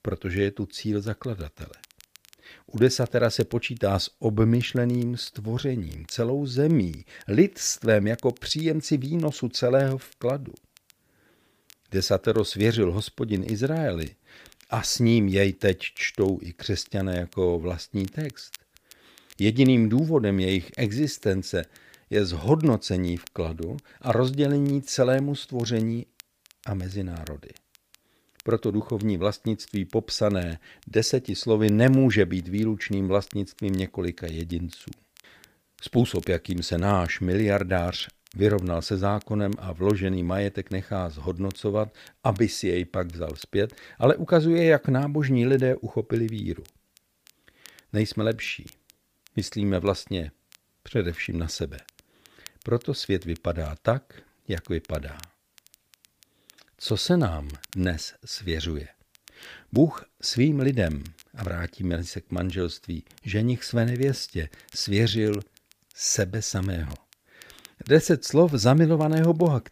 Protože je tu cíl zakladatele. U desatera se počítá s obmyšleným stvořením, celou zemí, lidstvem jako příjemci výnosu celého vkladu desatero svěřil hospodin Izraeli a s ním jej teď čtou i křesťané jako vlastní text. Jediným důvodem jejich existence je zhodnocení vkladu a rozdělení celému stvoření a mezinárody. Proto duchovní vlastnictví popsané deseti slovy nemůže být výlučným vlastnictvím několika jedinců. Způsob, jakým se náš miliardář vyrovnal se zákonem a vložený majetek nechá zhodnocovat, aby si jej pak vzal zpět, ale ukazuje, jak nábožní lidé uchopili víru. Nejsme lepší. Myslíme vlastně především na sebe. Proto svět vypadá tak, jak vypadá. Co se nám dnes svěřuje? Bůh svým lidem, a vrátíme se k manželství, že nich své nevěstě svěřil sebe samého. Deset slov zamilovaného Boha,